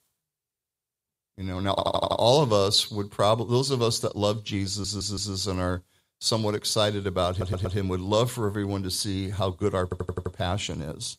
you know, now all of us would probably, those of us that love Jesus and are somewhat excited about him, would love for everyone to see how good our passion is.